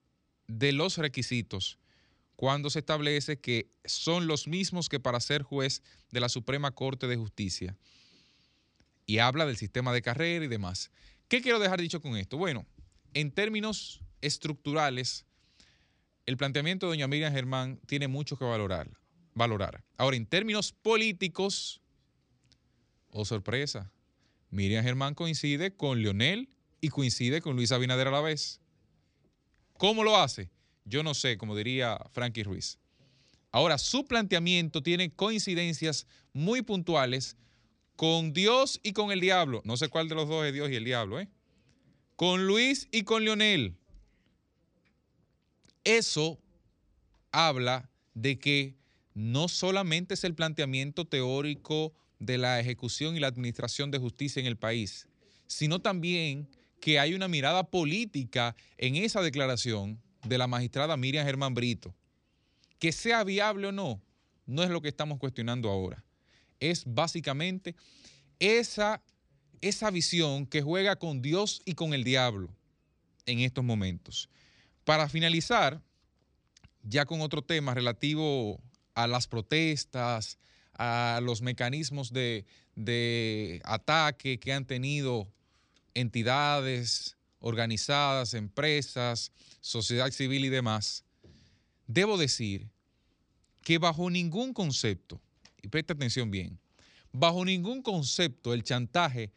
de los requisitos cuando se establece que son los mismos que para ser juez de la Suprema Corte de Justicia y habla del sistema de carrera y demás. ¿Qué quiero dejar dicho con esto? Bueno, en términos estructurales el planteamiento de Doña Miriam Germán tiene mucho que valorar, valorar. Ahora, en términos políticos, ¡oh sorpresa! Miriam Germán coincide con Leonel y coincide con Luisa Abinader a la vez. ¿Cómo lo hace? Yo no sé, como diría Frankie Ruiz. Ahora, su planteamiento tiene coincidencias muy puntuales con Dios y con el diablo. No sé cuál de los dos es Dios y el diablo, ¿eh? Con Luis y con Lionel. Eso habla de que no solamente es el planteamiento teórico de la ejecución y la administración de justicia en el país, sino también que hay una mirada política en esa declaración de la magistrada Miriam Germán Brito. Que sea viable o no, no es lo que estamos cuestionando ahora. Es básicamente esa, esa visión que juega con Dios y con el diablo en estos momentos. Para finalizar, ya con otro tema relativo a las protestas, a los mecanismos de, de ataque que han tenido entidades organizadas, empresas, sociedad civil y demás, debo decir que bajo ningún concepto, y presta atención bien, bajo ningún concepto el chantaje